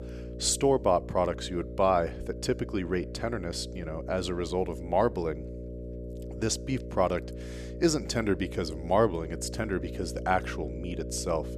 store-bought products you would buy that typically rate tenderness. You know, as a result of marbling, this beef product isn't tender because of marbling. It's tender because the actual meat itself